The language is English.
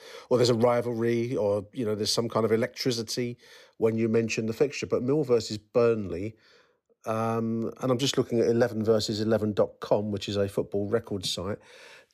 or there's a rivalry or, you know, there's some kind of electricity when you mention the fixture. But Mill versus Burnley, um, and I'm just looking at 11versus11.com, which is a football record site.